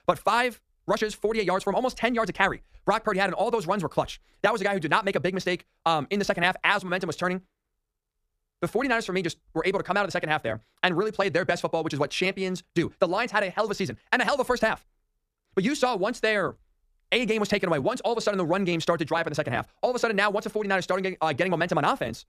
But five rushes, forty eight yards for him, almost ten yards of carry. Brock Purdy had, and all those runs were clutch. That was a guy who did not make a big mistake um, in the second half as momentum was turning. The 49ers, for me, just were able to come out of the second half there and really play their best football, which is what champions do. The Lions had a hell of a season and a hell of a first half. But you saw once their A game was taken away, once all of a sudden the run game started to dry up in the second half, all of a sudden now, once the 49ers started getting, uh, getting momentum on offense,